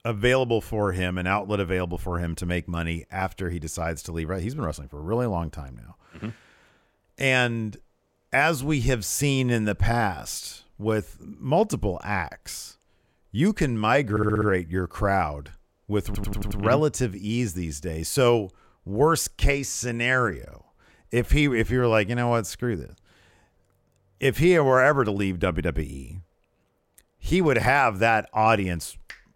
available for him, an outlet available for him to make money after he decides to leave. Right, He's been wrestling for a really long time now. Mm-hmm. And as we have seen in the past with multiple acts, you can migrate your crowd with mm-hmm. relative ease these days. So worst case scenario, if he if you were like, you know what, screw this. If he were ever to leave WWE, he would have that audience